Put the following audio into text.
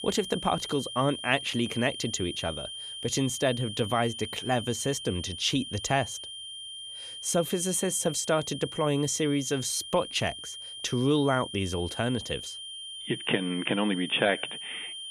What if the particles aren't actually connected to each other, but instead have devised a clever system to cheat the test? So physicists have started deploying a series of spot checks to rule out these alternatives. It can, can only be checked